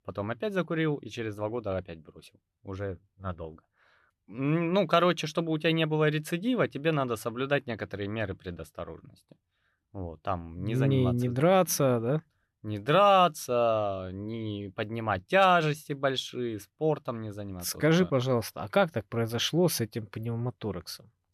Потом опять закурил и через два года опять бросил. Уже надолго. Ну, короче, чтобы у тебя не было рецидива, тебе надо соблюдать некоторые меры предосторожности. Вот, там не, не заниматься... Не драться, да? Не драться, не поднимать тяжести большие, спортом не заниматься. Скажи, пожалуйста, а как так произошло с этим пневмоторексом?